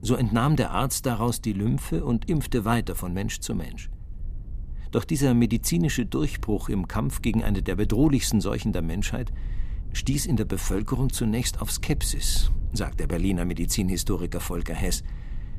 so entnahm der Arzt daraus die Lymphe und impfte weiter von Mensch zu Mensch. Doch dieser medizinische Durchbruch im Kampf gegen eine der bedrohlichsten Seuchen der Menschheit stieß in der Bevölkerung zunächst auf Skepsis, sagt der berliner Medizinhistoriker Volker Hess,